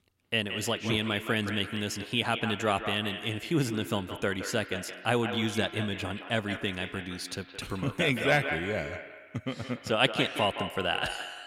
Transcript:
and it was like sure. me and my friends making this, and he happened to drop in, and, and if he was in the film for thirty seconds, I would use that image on everything I produced to to promote that exactly, film. Exactly. Yeah. so I can't fault them for that.